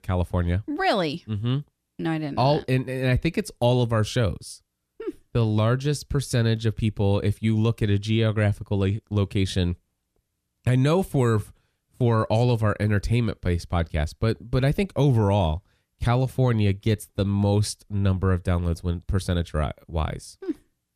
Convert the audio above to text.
California? Really? Mm-hmm. No, I didn't. Know all that. And, and I think it's all of our shows. Hmm. The largest percentage of people, if you look at a geographical location, I know for. For all of our entertainment-based podcasts, but but I think overall California gets the most number of downloads when percentage-wise.